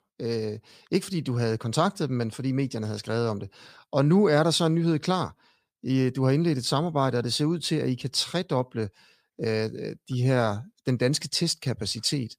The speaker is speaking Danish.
æ, ikke fordi du havde kontaktet dem, men fordi medierne havde skrevet om det, og nu er der så en nyhed klar, I, du har indledt et samarbejde, og det ser ud til, at I kan tredoble æ, de her, den danske testkapacitet